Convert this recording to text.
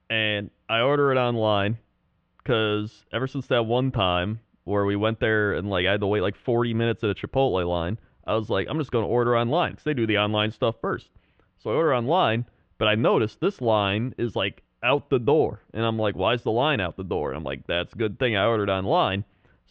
and I order it online because ever since that one time where we went there and like I had to wait like forty minutes at a Chipotle line, I was like, I am just gonna order online because they do the online stuff first. So I order online, but I noticed this line is like out the door, and I am like, why is the line out the door? I am like, that's a good thing I ordered online.